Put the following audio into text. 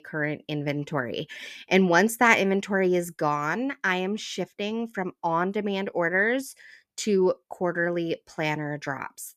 current inventory. And once that inventory is gone, I am shifting from on demand orders to quarterly planner drops.